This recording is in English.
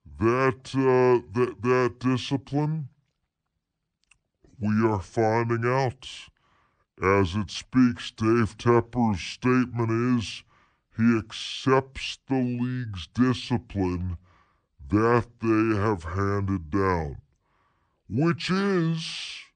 that uh, that that discipline? We are finding out. as it speaks, Dave Tepper's statement is he accepts the league's discipline that they have handed down. which is,